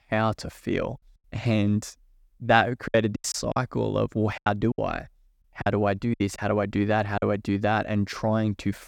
how to feel, and that created this cycle of, well, how do I? How do I do this? How do I do that? How do I do that? And trying to